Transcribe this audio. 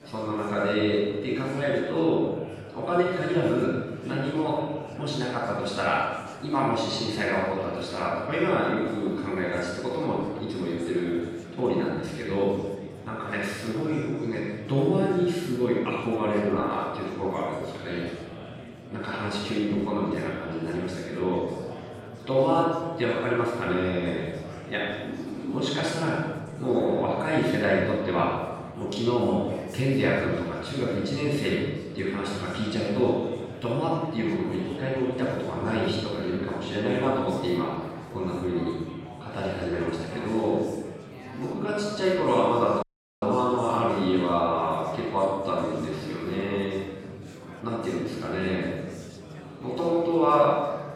そんな中でって考えるとお金に限らず何ももしなかったとしたら今もし震災が起こったとしたらとかいうのはよく考えがちってこともいつも言ってる通りなんですけどなんかねすごい僕ねドマにすごい憧れるなーっていうところがあるんですよねなんか話急にぶっこんだみたいな感じになりましたけどドマってわかりますかねいやもしかしたらもう若い世代にとってはもう昨日もケンデア君とか中学1年生っていう話とか聞いちゃうと土間っていうものを一回も見たことがない人がいるかもしれないなと思って今こんな風に語り始めましたけど僕がちっちゃい頃はまだ土間のある家は結構あったんですよねなんて言うんですかねもとは